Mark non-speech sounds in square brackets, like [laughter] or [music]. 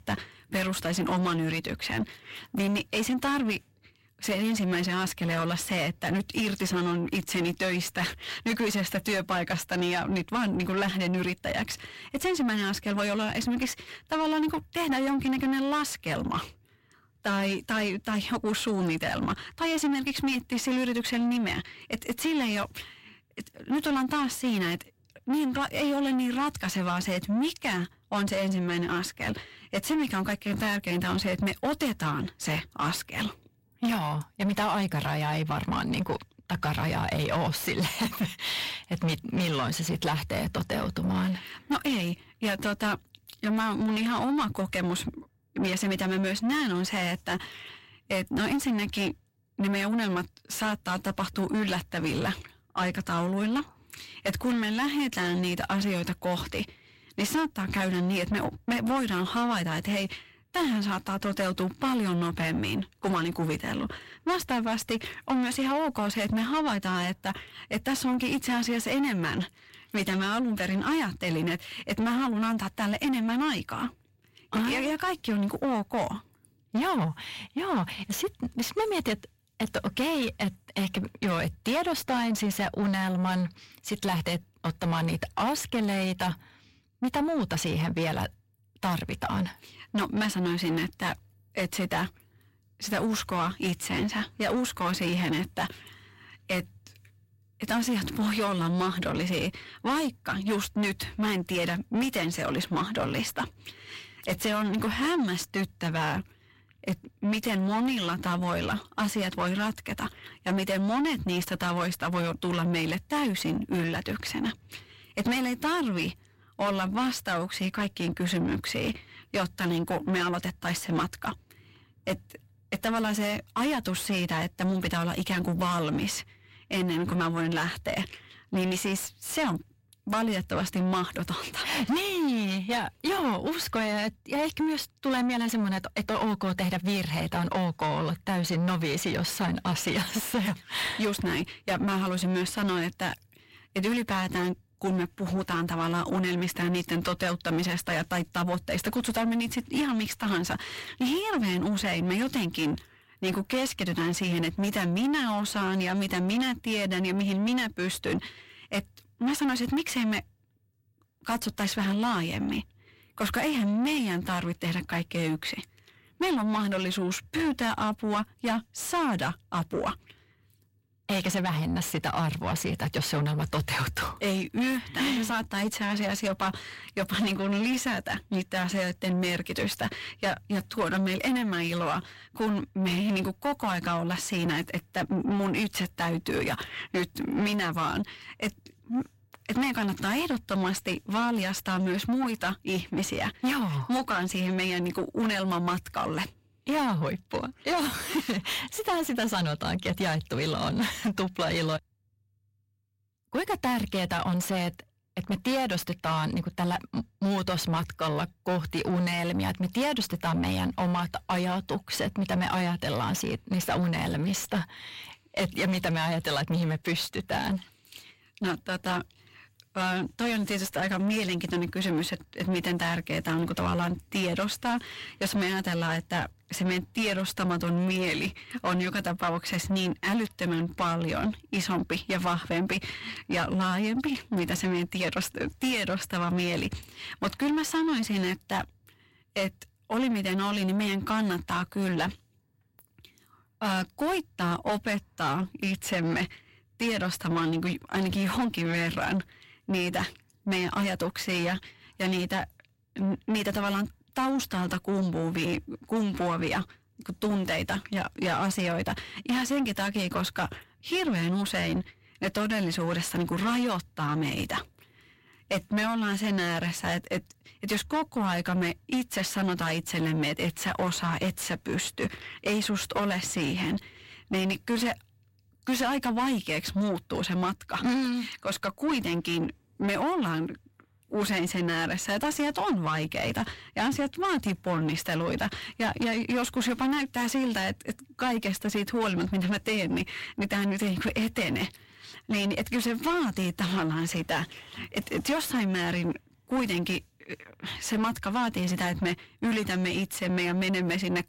perustaisin oman yrityksen, niin ei sen tarvi sen ensimmäisen askeleen, olla se, että nyt irtisanon itseni töistä nykyisestä työpaikastani ja nyt vaan niin kuin lähden yrittäjäksi. Et se ensimmäinen askel voi olla esimerkiksi tavallaan niin kuin tehdä jonkinnäköinen laskelma. Tai, tai, tai joku suunnitelma. Tai esimerkiksi miettiä sillä yrityksellä nimeä. et, et sille ei ole. Et, Nyt ollaan taas siinä, että niin, ei ole niin ratkaisevaa se, että mikä on se ensimmäinen askel. Et se, mikä on kaikkein tärkeintä, on se, että me otetaan se askel. Joo. Ja mitä aikarajaa ei varmaan, niin kuin, takarajaa ei ole sille, että, että milloin se sitten lähtee toteutumaan. No ei. Ja, tota, ja mä, mun ihan oma kokemus... Ja se, mitä mä myös näen, on se, että et no ensinnäkin ne meidän unelmat saattaa tapahtua yllättävillä aikatauluilla. Et kun me lähdetään niitä asioita kohti, niin saattaa käydä niin, että me, me voidaan havaita, että hei, tähän saattaa toteutua paljon nopeammin, kuin mä olin kuvitellut. Vastaavasti on myös ihan ok se, että me havaitaan, että, että tässä onkin itse asiassa enemmän, mitä mä alun perin ajattelin, että, että mä haluan antaa tälle enemmän aikaa. Ja, ja kaikki on niin kuin ok. Joo. joo. Sitten sit mä mietin, että, että okei, että ehkä joo, että tiedostaa ensin se unelman, sitten lähtee ottamaan niitä askeleita. Mitä muuta siihen vielä tarvitaan? No mä sanoisin, että, että sitä, sitä uskoa itseensä ja uskoa siihen, että, että, että asiat voi olla mahdollisia, vaikka just nyt mä en tiedä, miten se olisi mahdollista. Et se on niinku hämmästyttävää, että miten monilla tavoilla asiat voi ratketa ja miten monet niistä tavoista voi tulla meille täysin yllätyksenä. Et meillä ei tarvi olla vastauksia kaikkiin kysymyksiin jotta niinku me aloitettaisiin se matka. Et, et tavallaan se ajatus siitä, että mun pitää olla ikään kuin valmis ennen kuin mä voin lähteä, niin siis se on Valitettavasti mahdotonta. Niin, ja joo, uskoja. Ja ehkä myös tulee mieleen semmoinen, että et on ok tehdä virheitä, on ok olla täysin noviisi jossain asiassa. <tos-> ja, just näin. Ja mä haluaisin myös sanoa, että, että ylipäätään kun me puhutaan tavallaan unelmista ja niiden toteuttamisesta ja, tai tavoitteista, kutsutaan me niitä ihan miksi tahansa, niin hirveän usein me jotenkin niin keskitytään siihen, että mitä minä osaan ja mitä minä tiedän ja mihin minä pystyn. Mä sanoisin, että miksei me katsottaisi vähän laajemmin, koska eihän meidän tarvitse tehdä kaikkea yksi. Meillä on mahdollisuus pyytää apua ja saada apua. Eikä se vähennä sitä arvoa siitä, että jos se unelma toteutuu. Ei yhtään. Se saattaa itse asiassa jopa jopa niin kuin lisätä niiden asioiden merkitystä ja, ja tuoda meille enemmän iloa, kun me ei niin kuin koko aika olla siinä, että, että mun itse täytyy ja nyt minä vaan. Et, että meidän kannattaa ehdottomasti valjastaa myös muita ihmisiä Joo. mukaan siihen meidän niin unelmamatkalle. Joo, [laughs] sitä, sitä sanotaankin, että jaettu ilo on [laughs] tupla ilo. Kuinka tärkeää on se, että, että me tiedostetaan niin tällä muutosmatkalla kohti unelmia, että me tiedostetaan meidän omat ajatukset, mitä me ajatellaan siitä niistä unelmista että, ja mitä me ajatellaan, että mihin me pystytään? No tuota... Uh, toi on tietysti aika mielenkiintoinen kysymys, että, että miten tärkeää on niin tavallaan tiedostaa, jos me ajatellaan, että se meidän tiedostamaton mieli on joka tapauksessa niin älyttömän paljon isompi ja vahvempi ja laajempi, mitä se meidän tiedost- tiedostava mieli. Mutta kyllä mä sanoisin, että, että oli miten oli, niin meidän kannattaa kyllä uh, koittaa opettaa itsemme tiedostamaan niin ainakin jonkin verran niitä meidän ajatuksia ja, ja niitä, niitä tavallaan taustalta kumpuavia, kumpuavia tunteita ja, ja asioita ihan senkin takia, koska hirveän usein ne todellisuudessa niin kuin rajoittaa meitä. Et me ollaan sen ääressä, että et, et jos koko aika me itse sanotaan itsellemme, että et sä osaa, et sä pysty, ei susta ole siihen, niin kyllä se Kyllä se aika vaikeaksi muuttuu se matka, mm. koska kuitenkin me ollaan usein sen ääressä, että asiat on vaikeita ja asiat vaatii ponnisteluita. Ja, ja joskus jopa näyttää siltä, että, että kaikesta siitä huolimatta, mitä mä teen, niin, niin tämä nyt ei etene. Niin, että kyllä se vaatii tavallaan sitä, että, että jossain määrin kuitenkin se matka vaatii sitä, että me ylitämme itsemme ja menemme sinne